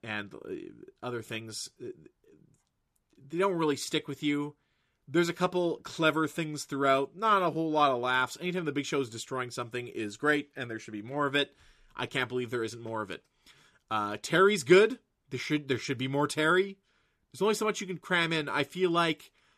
and uh, other things, they don't really stick with you. There's a couple clever things throughout. Not a whole lot of laughs. Anytime the Big Show is destroying something is great, and there should be more of it. I can't believe there isn't more of it. Uh, Terry's good. There should there should be more Terry. There's only so much you can cram in. I feel like